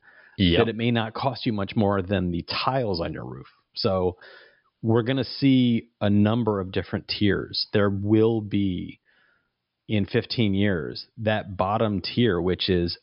yep. that it may not cost you much more than the tiles on your roof. So we're going to see a number of different tiers. There will be. In 15 years, that bottom tier, which is